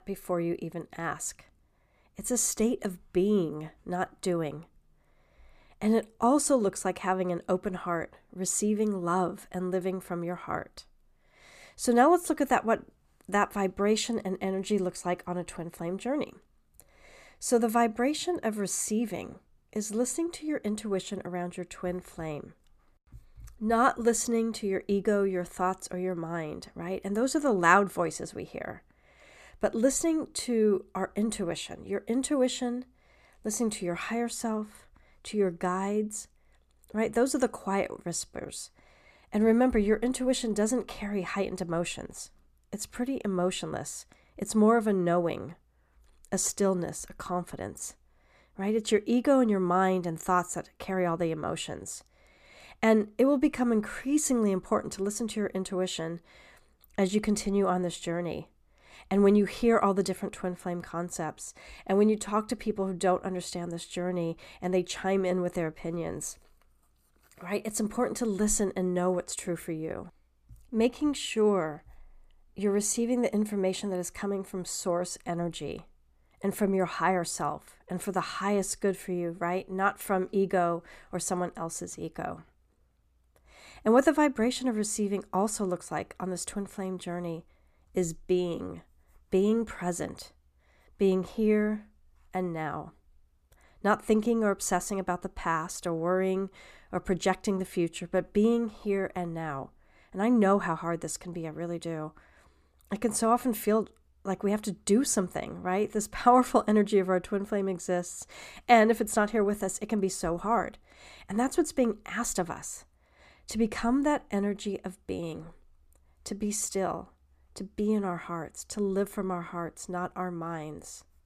before you even ask it's a state of being not doing and it also looks like having an open heart receiving love and living from your heart so now let's look at that what that vibration and energy looks like on a twin flame journey so, the vibration of receiving is listening to your intuition around your twin flame, not listening to your ego, your thoughts, or your mind, right? And those are the loud voices we hear, but listening to our intuition. Your intuition, listening to your higher self, to your guides, right? Those are the quiet whispers. And remember, your intuition doesn't carry heightened emotions, it's pretty emotionless. It's more of a knowing. A stillness, a confidence, right? It's your ego and your mind and thoughts that carry all the emotions. And it will become increasingly important to listen to your intuition as you continue on this journey. And when you hear all the different twin flame concepts, and when you talk to people who don't understand this journey and they chime in with their opinions, right? It's important to listen and know what's true for you. Making sure you're receiving the information that is coming from source energy. And from your higher self, and for the highest good for you, right? Not from ego or someone else's ego. And what the vibration of receiving also looks like on this twin flame journey is being, being present, being here and now, not thinking or obsessing about the past or worrying or projecting the future, but being here and now. And I know how hard this can be, I really do. I can so often feel. Like, we have to do something, right? This powerful energy of our twin flame exists. And if it's not here with us, it can be so hard. And that's what's being asked of us to become that energy of being, to be still, to be in our hearts, to live from our hearts, not our minds.